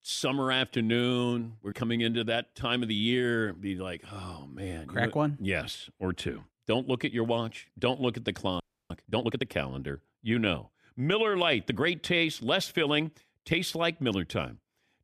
summer afternoon we're coming into that time of the year be like oh man. crack look, one yes or two don't look at your watch don't look at the clock don't look at the calendar you know miller light the great taste less filling tastes like miller time